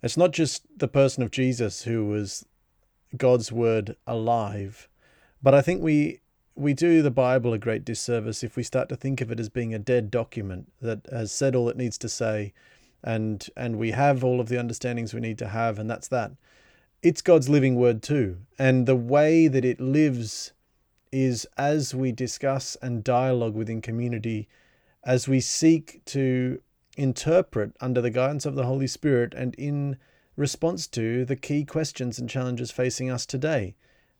It's not just the person of Jesus who was God's word alive, but I think we. We do the Bible a great disservice if we start to think of it as being a dead document that has said all it needs to say and, and we have all of the understandings we need to have, and that's that. It's God's living word, too. And the way that it lives is as we discuss and dialogue within community, as we seek to interpret under the guidance of the Holy Spirit and in response to the key questions and challenges facing us today.